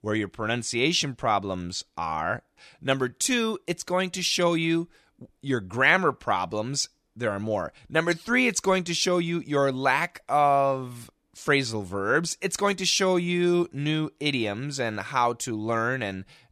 where your pronunciation problems are, number two, it's going to show you. Your grammar problems, there are more. Number three, it's going to show you your lack of. Phrasal verbs. It's going to show you new idioms and how to learn and,